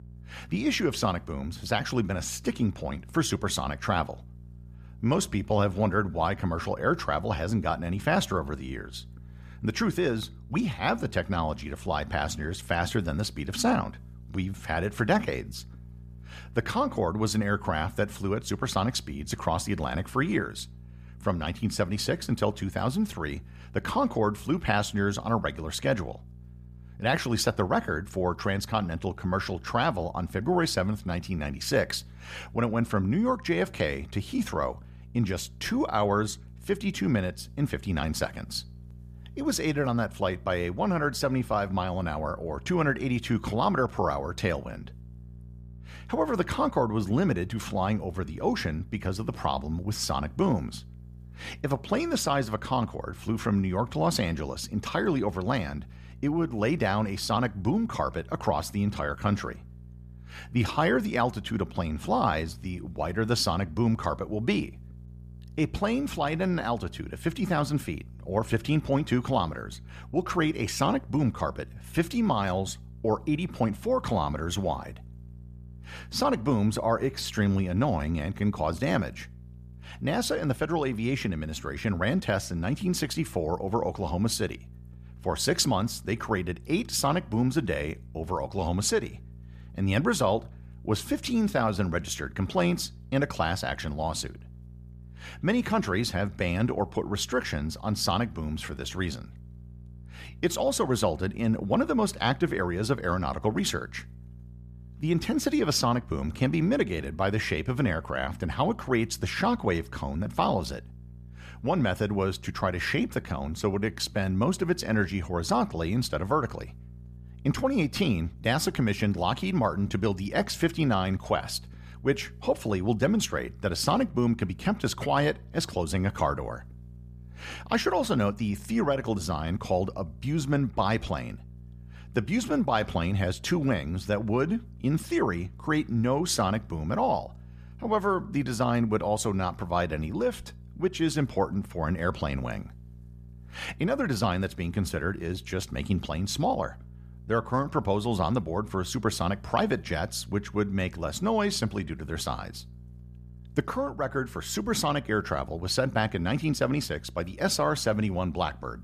The issue of sonic booms has actually been a sticking point for supersonic travel. Most people have wondered why commercial air travel hasn't gotten any faster over the years. And the truth is, we have the technology to fly passengers faster than the speed of sound. We've had it for decades. The Concorde was an aircraft that flew at supersonic speeds across the Atlantic for years. From 1976 until 2003, the Concorde flew passengers on a regular schedule. It actually set the record for transcontinental commercial travel on February 7, 1996, when it went from New York JFK to Heathrow in just 2 hours, 52 minutes, and 59 seconds. It was aided on that flight by a 175 mile an hour or 282 kilometer per hour tailwind. However, the Concorde was limited to flying over the ocean because of the problem with sonic booms. If a plane the size of a Concorde flew from New York to Los Angeles entirely over land, it would lay down a sonic boom carpet across the entire country. The higher the altitude a plane flies, the wider the sonic boom carpet will be. A plane flying at an altitude of 50,000 feet, or 15.2 kilometers, will create a sonic boom carpet 50 miles, or 80.4 kilometers, wide. Sonic booms are extremely annoying and can cause damage. NASA and the Federal Aviation Administration ran tests in 1964 over Oklahoma City. For six months, they created eight sonic booms a day over Oklahoma City, and the end result was 15,000 registered complaints and a class action lawsuit. Many countries have banned or put restrictions on sonic booms for this reason. It's also resulted in one of the most active areas of aeronautical research. The intensity of a sonic boom can be mitigated by the shape of an aircraft and how it creates the shockwave cone that follows it. One method was to try to shape the cone so it would expend most of its energy horizontally instead of vertically. In 2018, NASA commissioned Lockheed Martin to build the X 59 Quest, which hopefully will demonstrate that a sonic boom can be kept as quiet as closing a car door. I should also note the theoretical design called a Busman biplane the busman biplane has two wings that would in theory create no sonic boom at all however the design would also not provide any lift which is important for an airplane wing another design that's being considered is just making planes smaller there are current proposals on the board for supersonic private jets which would make less noise simply due to their size the current record for supersonic air travel was sent back in 1976 by the sr-71 blackbird